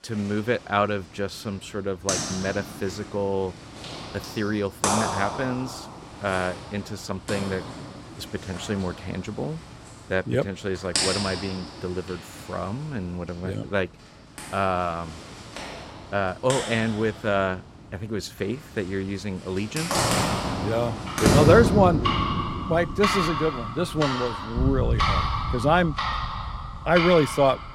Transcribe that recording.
to move it out of just some sort of like metaphysical ethereal thing that happens uh, into something that is potentially more tangible that yep. potentially is like what am I being delivered from and what am yeah. I like um uh oh and with uh I think it was faith that you're using allegiance yeah. Which, now there's one, Mike. This is a good one. This one was really hard because I'm, I really thought